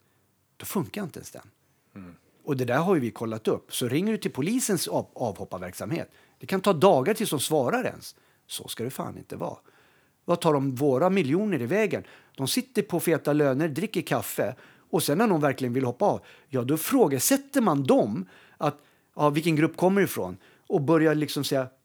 då funkar inte ens det. Mm. Och det där har ju vi kollat upp. Så ringer du till polisens avhopparverksamhet. det kan ta dagar tills de svarar. Ens. Så ska det fan inte vara. Vad tar de våra miljoner i vägen? De sitter på feta löner, dricker kaffe, och sen när de verkligen vill hoppa av, ja, då frågar man dem att ja, vilken grupp kommer ifrån och börjar liksom säga: